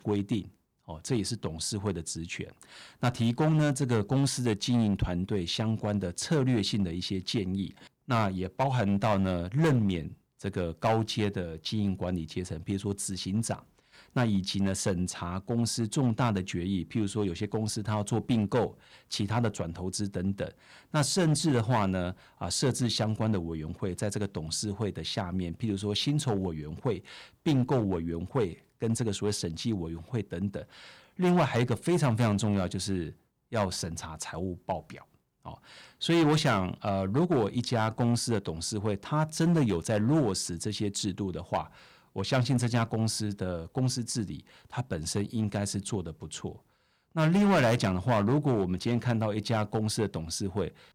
规定？哦，这也是董事会的职权。那提供呢这个公司的经营团队相关的策略性的一些建议，那也包含到呢任免这个高阶的经营管理阶层，比如说执行长。那以及呢，审查公司重大的决议，譬如说有些公司它要做并购、其他的转投资等等。那甚至的话呢，啊、呃，设置相关的委员会在这个董事会的下面，譬如说薪酬委员会、并购委员会跟这个所谓审计委员会等等。另外还有一个非常非常重要，就是要审查财务报表。哦，所以我想，呃，如果一家公司的董事会他真的有在落实这些制度的话。我相信这家公司的公司治理，它本身应该是做得不错。那另外来讲的话，如果我们今天看到一家公司的董事会